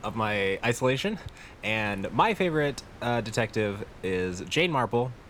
of my isolation, and my favorite uh, detective is Jane Marple,